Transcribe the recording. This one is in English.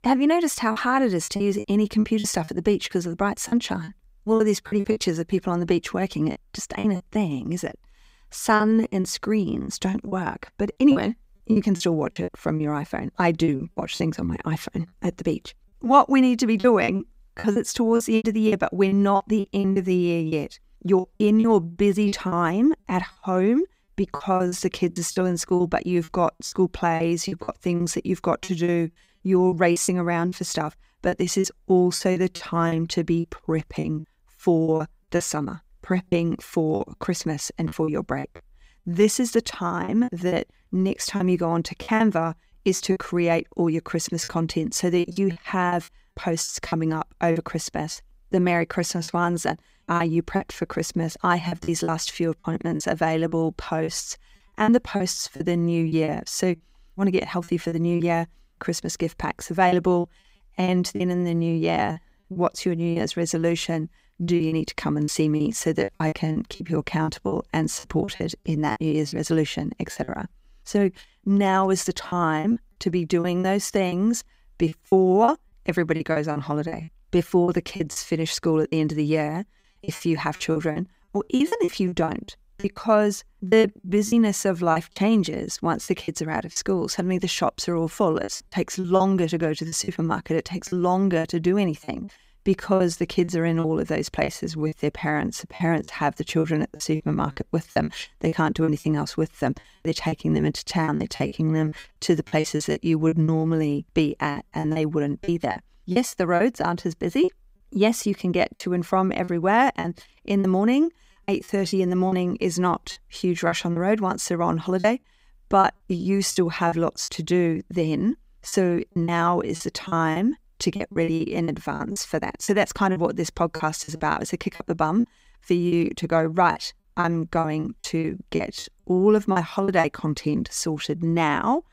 Have you noticed how hard it is to use any computer stuff at the beach because of the bright sunshine? All of these pretty pictures of people on the beach working, it just ain't a thing, is it? Sun and screens don't work. But anyway, you can still watch it from your iPhone. I do watch things on my iPhone at the beach. What we need to be doing, because it's towards the end of the year, but we're not the end of the year yet, you're in your busy time at home. Because the kids are still in school, but you've got school plays, you've got things that you've got to do, you're racing around for stuff. But this is also the time to be prepping for the summer, prepping for Christmas and for your break. This is the time that next time you go onto Canva is to create all your Christmas content so that you have posts coming up over Christmas. The Merry Christmas ones, and are you prepped for Christmas? I have these last few appointments available, posts, and the posts for the New Year. So, I want to get healthy for the New Year? Christmas gift packs available, and then in the New Year, what's your New Year's resolution? Do you need to come and see me so that I can keep you accountable and supported in that New Year's resolution, etc.? So, now is the time to be doing those things before everybody goes on holiday. Before the kids finish school at the end of the year, if you have children, or even if you don't, because the busyness of life changes once the kids are out of school. Suddenly the shops are all full. It takes longer to go to the supermarket, it takes longer to do anything because the kids are in all of those places with their parents. The parents have the children at the supermarket with them, they can't do anything else with them. They're taking them into town, they're taking them to the places that you would normally be at, and they wouldn't be there. Yes, the roads aren't as busy. Yes, you can get to and from everywhere. And in the morning, eight thirty in the morning is not huge rush on the road once they're on holiday, but you still have lots to do then. So now is the time to get ready in advance for that. So that's kind of what this podcast is about, is a kick up the bum for you to go, right, I'm going to get all of my holiday content sorted now,